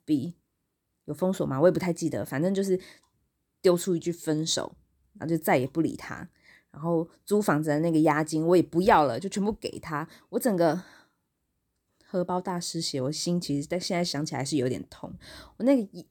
有封锁吗？我也不太记得，反正就是丢出一句分手，然后就再也不理他。然后租房子的那个押金我也不要了，就全部给他。我整个荷包大师写我心，其实但现在想起来是有点痛。我那个